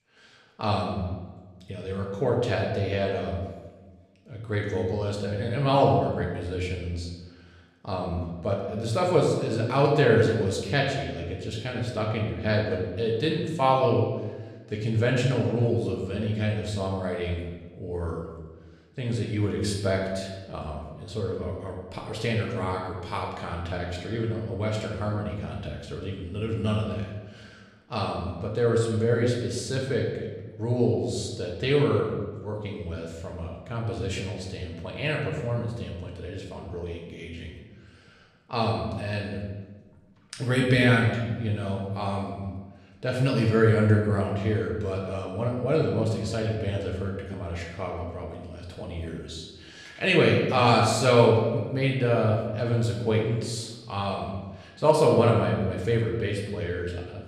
um, you know they were a quartet they had a, a great vocalist i mean and all of them are great musicians Um, but the stuff was as out there as it was catchy like it just kind of stuck in your head but it didn't follow the conventional rules of any kind of songwriting or things that you would expect, um, in sort of a, a, a standard rock or pop context or even a Western harmony context. There was even there was none of that. Um, but there were some very specific rules that they were working with from a compositional standpoint and a performance standpoint that I just found really engaging. Um, and great band, you know, um, definitely very underground here but uh, one, of, one of the most exciting bands i've heard to come out of chicago probably in the last 20 years anyway uh, so made uh, evan's acquaintance it's um, also one of my, my favorite bass players